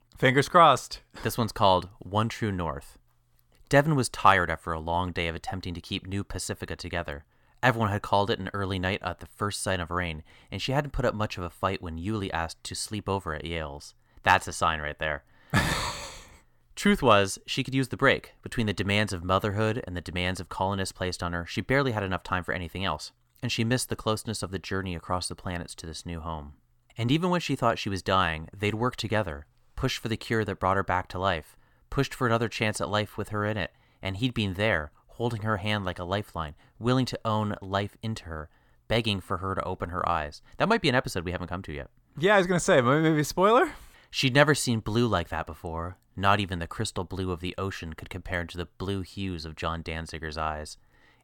Fingers crossed This one's called One True North Devon was tired after a long day of attempting to keep New Pacifica together Everyone had called it an early night at the first sign of rain And she hadn't put up much of a fight when Yuli asked to sleep over at Yale's That's a sign right there Truth was, she could use the break. Between the demands of motherhood and the demands of colonists placed on her, she barely had enough time for anything else, and she missed the closeness of the journey across the planets to this new home. And even when she thought she was dying, they'd work together, push for the cure that brought her back to life, pushed for another chance at life with her in it, and he'd been there, holding her hand like a lifeline, willing to own life into her, begging for her to open her eyes. That might be an episode we haven't come to yet. Yeah, I was gonna say, maybe maybe spoiler? She'd never seen blue like that before. Not even the crystal blue of the ocean could compare to the blue hues of John Danziger's eyes,